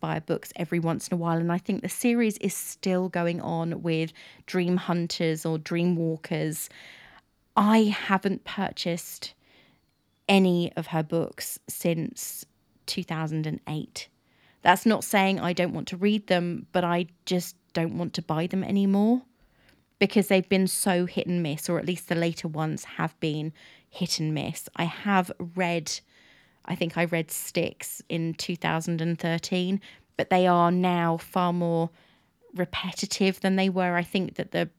books every once in a while and I think the series is still going on with dream hunters or dream walkers I haven't purchased any of her books since 2008 that's not saying I don't want to read them but I just don't want to buy them anymore because they've been so hit and miss or at least the later ones have been hit and miss i have read i think i read sticks in 2013 but they are now far more repetitive than they were i think that the